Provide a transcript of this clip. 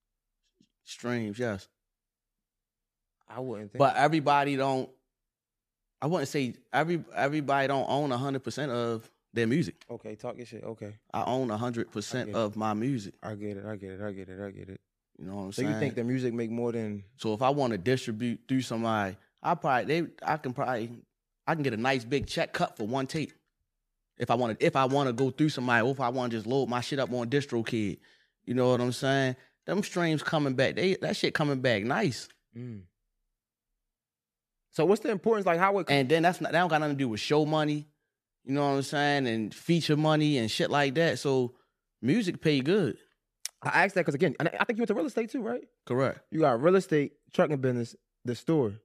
Streams, yes. I wouldn't think But everybody so. don't I wouldn't say every, everybody don't own hundred percent of their music. Okay, talk your shit, okay. I own hundred percent of it. my music. I get it, I get it, I get it, I get it. You know what I'm so saying? So you think the music make more than So if I wanna distribute through somebody, I probably they I can probably I can get a nice big check cut for one tape, if I wanna, If I want to go through somebody, or if I want to just load my shit up on Distrokid, you know what I'm saying? Them streams coming back, they that shit coming back, nice. Mm. So what's the importance? Like how? It and then that's not, that don't got nothing to do with show money, you know what I'm saying? And feature money and shit like that. So music pay good. I ask that because again, and I think you went to real estate too, right? Correct. You got real estate, trucking business, the store.